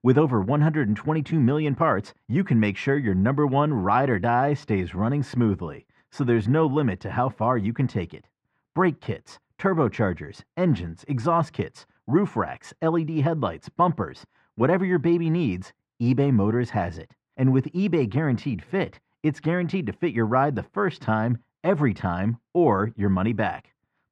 With over 122 million parts, you can make sure your number one ride or die stays running smoothly, so there's no limit to how far you can take it. Brake kits, turbochargers, engines, exhaust kits, roof racks, LED headlights, bumpers, whatever your baby needs, eBay Motors has it. And with eBay Guaranteed Fit, it's guaranteed to fit your ride the first time, every time, or your money back.